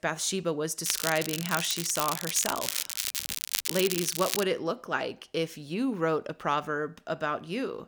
Bathsheba was describing how she saw herself. Ladies, what would it look like if you wrote a proverb about you,